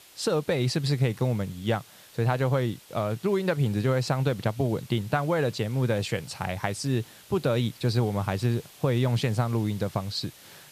设备是不是可以跟我们一样，所以他就会呃录音的品质就会相对比较不稳定。但为了节目的选材，还是不得已，就是我们还是会用线上录音的方式